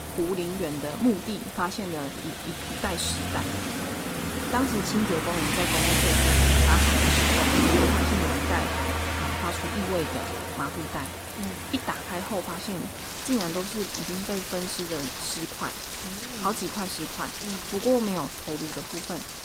胡林园的墓地发现了一一一带袋。当时清洁工人在公共厕所打扫的时候，他发现有一袋、呃、发出异味的麻布袋。嗯，一打开后发现。竟然都是已经被分尸的尸块、嗯，好几块尸块，嗯，不过没有头颅的部分